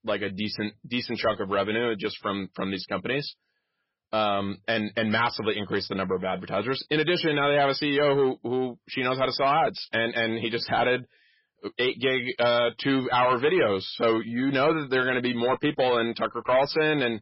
like a decent decent chunk of revenue just from from these companies um, and and massively increase the number of advertisers in addition now they have a ceo who who she knows how to sell ads and and he just added eight gig uh two hour videos so you know that there are gonna be more people in tucker carlson and